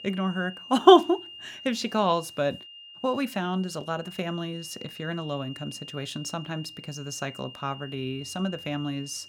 ignore her call if she calls but what we found is a lot of the families if you're in a low income situation sometimes because of the cycle of poverty some of the families